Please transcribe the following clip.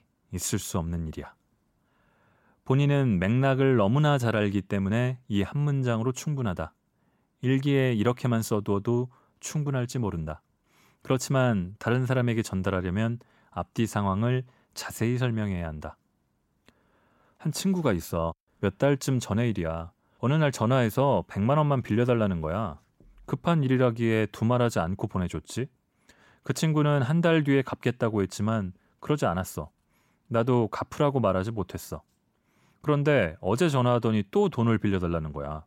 있을 수 없는 일이야. 본인은 맥락을 너무나 잘 알기 때문에 이한 문장으로 충분하다. 일기에 이렇게만 써두어도 충분할지 모른다. 그렇지만 다른 사람에게 전달하려면 앞뒤 상황을 자세히 설명해야 한다. 한 친구가 있어. 몇 달쯤 전의 일이야 어느 날 전화해서 100만원만 빌려달라는 거야. 급한 일이라기에 두말하지 않고 보내줬지. 그 친구는 한달 뒤에 갚겠다고 했지만 그러지 않았어. 나도 갚으라고 말하지 못했어. 그런데 어제 전화하더니 또 돈을 빌려달라는 거야.